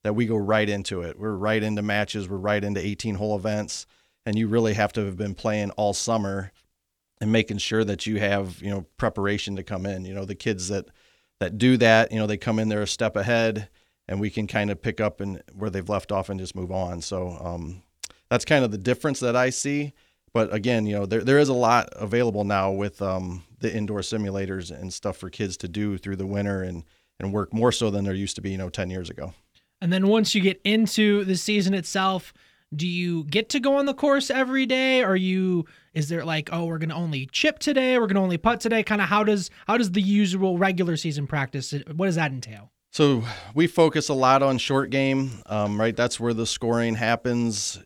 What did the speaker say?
that we go right into it we're right into matches we're right into 18 hole events and you really have to have been playing all summer and making sure that you have you know preparation to come in you know the kids that that do that you know they come in there a step ahead and we can kind of pick up and where they've left off and just move on so um that's kind of the difference that i see but again you know there, there is a lot available now with um the indoor simulators and stuff for kids to do through the winter and and work more so than there used to be you know 10 years ago and then once you get into the season itself do you get to go on the course every day? or are you? Is there like, oh, we're gonna only chip today? We're gonna only putt today? Kind of, how does how does the usual regular season practice? What does that entail? So we focus a lot on short game, um, right? That's where the scoring happens.